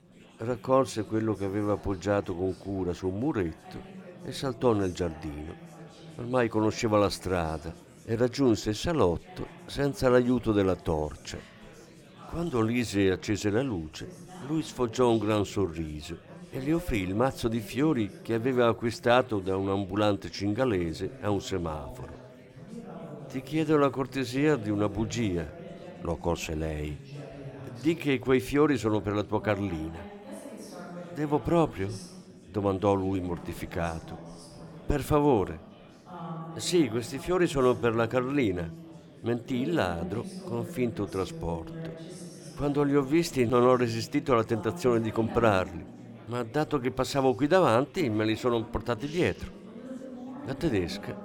Raccolse quello che aveva appoggiato con cura su un muretto e saltò nel giardino. Ormai conosceva la strada e raggiunse il salotto senza l'aiuto della torcia. Quando Lise accese la luce, lui sfoggiò un gran sorriso. E le offrì il mazzo di fiori che aveva acquistato da un ambulante cingalese a un semaforo. Ti chiedo la cortesia di una bugia, lo accolse lei. Di che quei fiori sono per la tua Carlina. Devo proprio? domandò lui mortificato. Per favore. Sì, questi fiori sono per la Carlina, mentì il ladro con finto trasporto. Quando li ho visti non ho resistito alla tentazione di comprarli. Ma dato che passavo qui davanti me li sono portati dietro. La tedesca